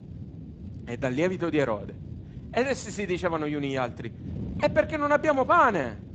e dal lievito di Erode. Ed essi si dicevano gli uni gli altri: è perché non abbiamo pane.